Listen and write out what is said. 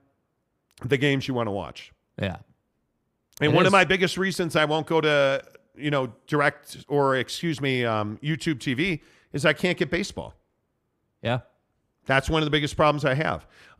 the games you want to watch. Yeah. And it one is. of my biggest reasons I won't go to, you know, direct or excuse me, um, YouTube TV is I can't get baseball. Yeah. That's one of the biggest problems I have.